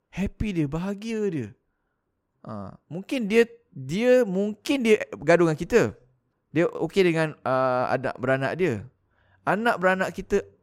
Happy dia, bahagia dia. Uh, mungkin dia dia mungkin dia gaduh dengan kita. Dia okey dengan uh, anak beranak dia. Anak beranak kita,